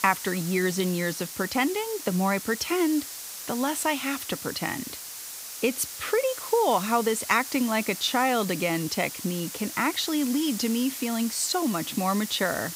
after years and years of pretending, the more I pretend, the less I have to pretend. It's pretty cool how this acting like a child again technique can actually lead to me feeling so much more mature.